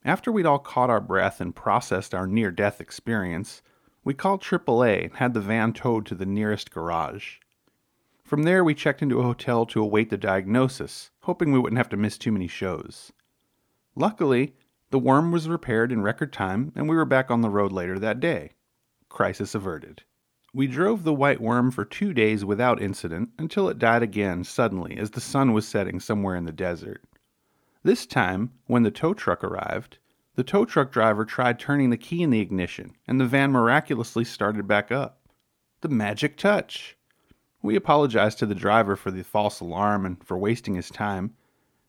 After we'd all caught our breath and processed our near death experience, we called AAA and had the van towed to the nearest garage. From there, we checked into a hotel to await the diagnosis, hoping we wouldn't have to miss too many shows. Luckily, the worm was repaired in record time and we were back on the road later that day. Crisis averted. We drove the white worm for two days without incident until it died again suddenly as the sun was setting somewhere in the desert. This time, when the tow truck arrived, the tow truck driver tried turning the key in the ignition and the van miraculously started back up. The magic touch! We apologized to the driver for the false alarm and for wasting his time,